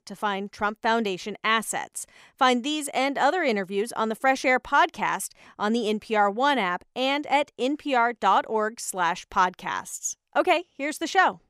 to find Trump Foundation assets. Find these and other interviews on the Fresh Air podcast, on the NPR One app, and at npr.org slash podcasts. Okay, here's the show.